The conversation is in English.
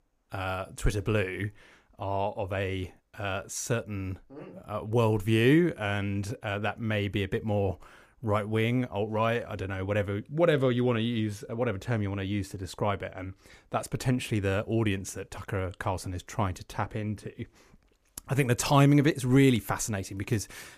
uh, Twitter Blue are of a uh, certain uh, worldview, and uh, that may be a bit more right wing, alt right. I don't know, whatever whatever you want to use, whatever term you want to use to describe it, and that's potentially the audience that Tucker Carlson is trying to tap into i think the timing of it is really fascinating because